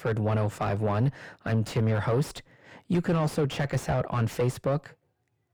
1051. I'm Tim, your host. You can also check us out on Facebook